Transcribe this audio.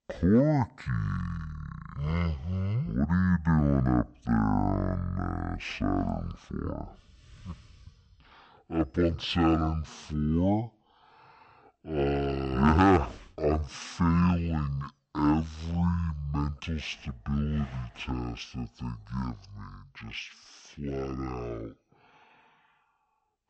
Corky, mm-hmm. what are you doing up there on uh, Saturn 4? up on Saturn 4. Uh, yeah, I'm failing every mental stability test that they give me just flat out.